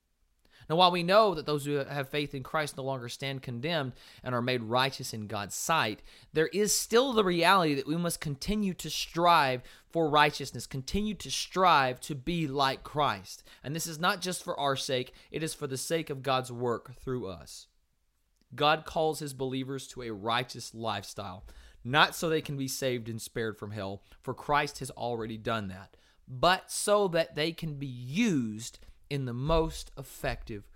Now, while we know that those who have faith in Christ no longer stand condemned and are made righteous in God's sight, there is still the reality that we must continue to strive for righteousness, continue to strive to be like Christ. And this is not just for our sake, it is for the sake of God's work through us. God calls his believers to a righteous lifestyle, not so they can be saved and spared from hell, for Christ has already done that, but so that they can be used. In the most effective